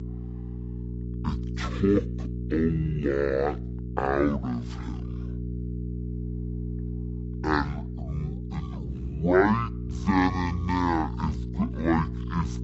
it took a lot out of him and right then and there if like if,